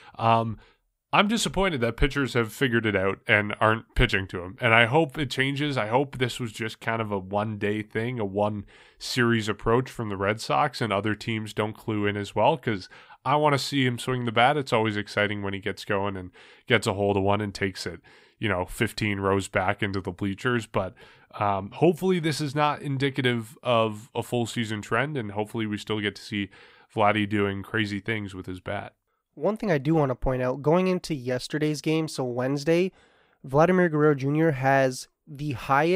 Um, I'm disappointed that pitchers have figured it out and aren't pitching to him. And I hope it changes. I hope this was just kind of a one day thing, a one series approach from the Red Sox, and other teams don't clue in as well, because I want to see him swing the bat. It's always exciting when he gets going and gets a hold of one and takes it, you know, 15 rows back into the bleachers. But um, hopefully, this is not indicative of a full season trend. And hopefully, we still get to see Vladdy doing crazy things with his bat. One thing I do want to point out going into yesterday's game, so Wednesday, Vladimir Guerrero Jr. has the